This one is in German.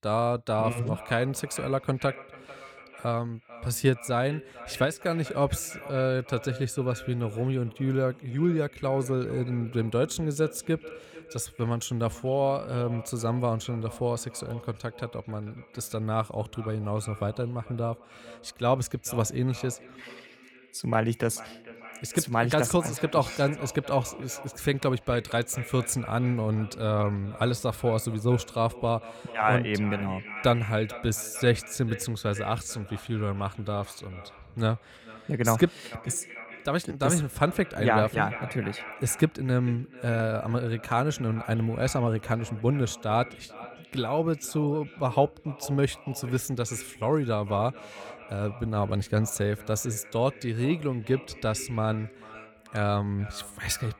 Da darf mhm. noch kein sexueller Kontakt. Ähm, Passiert sein. Ich weiß gar nicht, ob es äh, tatsächlich sowas wie eine Romy und Julia-Klausel Julia in, in dem deutschen Gesetz gibt, dass wenn man schon davor ähm, zusammen war und schon davor sexuellen Kontakt hat, ob man das danach auch darüber hinaus noch weiterhin machen darf. Ich glaube, es gibt sowas Ähnliches. Zumal ich das es gibt ganz kurz auch es, gibt auch, es gibt auch es fängt glaube ich bei 13 14 an und ähm, alles davor ist sowieso strafbar ja und eben genau dann halt bis 16 beziehungsweise 18 und wie viel du dann machen darfst und ne? ja genau Es gibt das Darf ich, darf ich einen Fun einwerfen? Ja, ja, natürlich. Es gibt in einem äh, amerikanischen, in einem US-amerikanischen Bundesstaat, ich glaube zu behaupten zu möchten, zu wissen, dass es Florida war, äh, bin aber nicht ganz safe, dass es dort die Regelung gibt, dass man, ähm, ich weiß gar